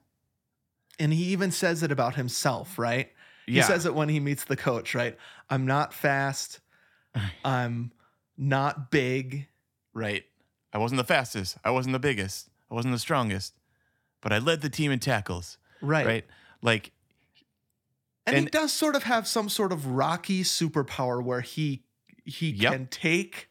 and he even says it about himself, right? He yeah. says it when he meets the coach, right? I'm not fast. I'm not big right i wasn't the fastest i wasn't the biggest i wasn't the strongest but i led the team in tackles right right like and, and he does sort of have some sort of rocky superpower where he he yep. can take